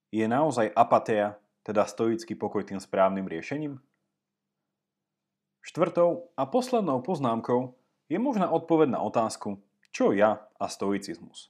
Je naozaj apatéia, teda stoicky pokoj tým správnym riešením? Štvrtou a poslednou poznámkou je možná odpoveď na otázku, čo ja a stoicizmus.